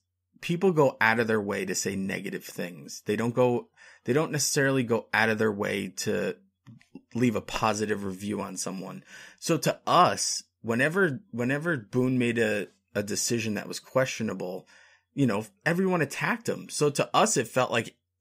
people go out of their way to say negative things. They don't go they don't necessarily go out of their way to leave a positive review on someone. So to us, whenever whenever Boone made a, a decision that was questionable, you know, everyone attacked him. So to us it felt like